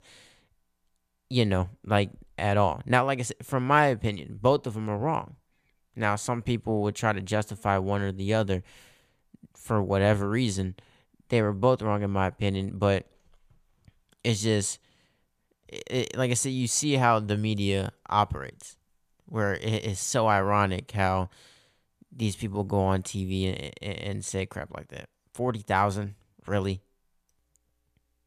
you know like at all now like i said from my opinion both of them are wrong now some people would try to justify one or the other for whatever reason they were both wrong in my opinion but it's just it, like I said you see how the media operates where it is so ironic how these people go on TV and, and say crap like that 40,000 really